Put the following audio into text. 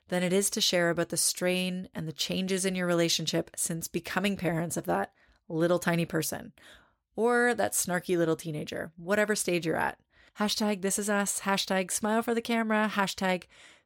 than it is to share about the strain and the changes in your relationship since becoming parents of that little tiny person. Or that snarky little teenager, whatever stage you're at. Hashtag this is us, hashtag smile for the camera, hashtag